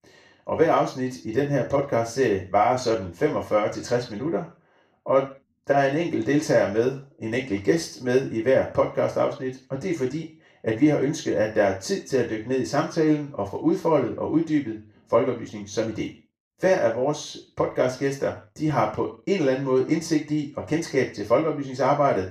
Og hver afsnit i den her podcast varer sådan 45-60 minutter, og der er en enkelt deltager med en enkelt gæst med i hver podcast afsnit, og det er fordi, at vi har ønsket, at der er tid til at dykke ned i samtalen og få udfoldet og uddybet folkeoplysning som idé. Hver af vores podcastgæster, de har på en eller anden måde indsigt i og kendskab til folkeoplysningsarbejdet,